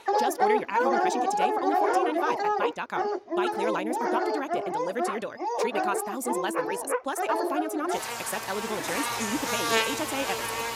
just order your at-home impression kit today for only $14.95 at bite.com bite clear aligners are doctor-directed and delivered to your door treatment costs thousands less than braces plus they offer financing options accept eligible insurance and you can pay with your hsa fsa